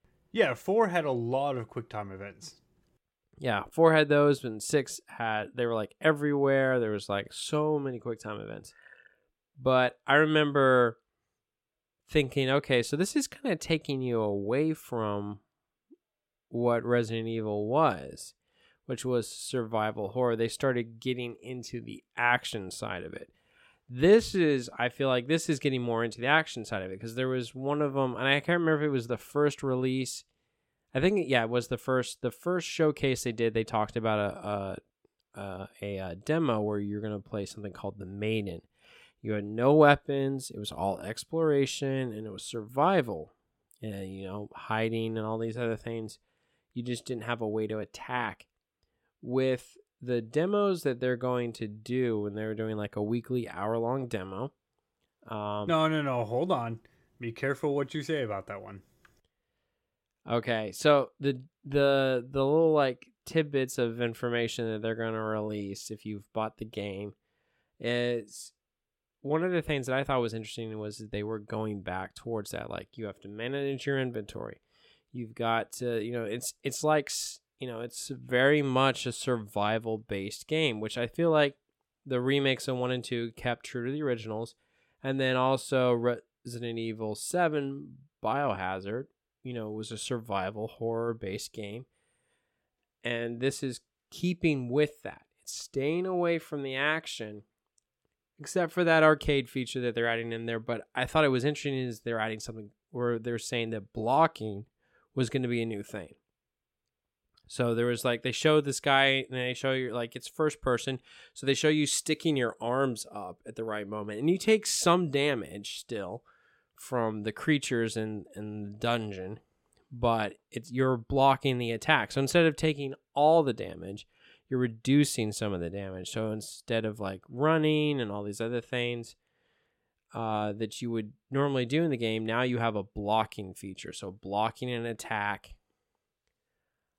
yeah four had a lot of quick time events yeah four had those and six had they were like everywhere there was like so many quick time events but i remember thinking okay so this is kind of taking you away from what resident evil was which was survival horror they started getting into the action side of it this is i feel like this is getting more into the action side of it because there was one of them and i can't remember if it was the first release I think yeah, it was the first the first showcase they did. They talked about a a, a, a demo where you're going to play something called the Maiden. You had no weapons; it was all exploration and it was survival, and you know hiding and all these other things. You just didn't have a way to attack. With the demos that they're going to do, when they were doing like a weekly hour long demo. Um, no, no, no. Hold on. Be careful what you say about that one. Okay, so the the the little like tidbits of information that they're going to release if you've bought the game is one of the things that I thought was interesting was that they were going back towards that like you have to manage your inventory, you've got to you know it's it's like you know it's very much a survival based game which I feel like the remakes of one and two kept true to the originals, and then also Resident Evil Seven Biohazard. You know, it was a survival horror based game. And this is keeping with that. It's staying away from the action, except for that arcade feature that they're adding in there. But I thought it was interesting is they're adding something where they're saying that blocking was going to be a new thing. So there was like, they showed this guy, and they show you, like, it's first person. So they show you sticking your arms up at the right moment. And you take some damage still from the creatures in, in the dungeon, but it's you're blocking the attack. So instead of taking all the damage, you're reducing some of the damage. So instead of like running and all these other things uh, that you would normally do in the game, now you have a blocking feature. so blocking an attack.